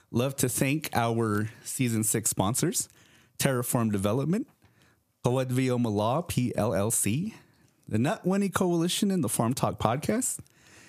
love to thank our season six sponsors Terraform Development, Poet Vio PLLC, the Nut Coalition, and the Farm Talk Podcast,